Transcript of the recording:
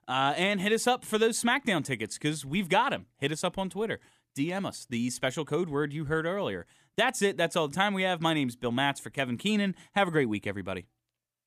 Uh, and hit us up for those Smackdown tickets because we've got them. Hit us up on Twitter. DM us the special code word you heard earlier. That's it. That's all the time we have. My name is Bill Matz for Kevin Keenan. Have a great week, everybody.